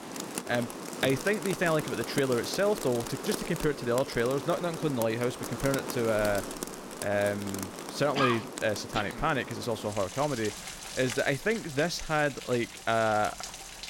Um, i think the thing i like about the trailer itself though to, just to compare it to the other trailers not, not including the lighthouse but comparing it to uh, um, certainly uh, satanic panic because it's also a horror comedy is that i think this had like